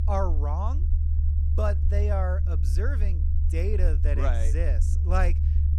are wrong, but they are observing data that right. exists. Like,